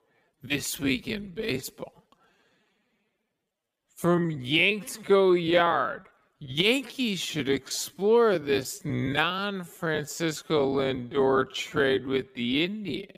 this week in baseball? From Yanks Go Yard Yankees should explore this non Francisco Lindor trade with the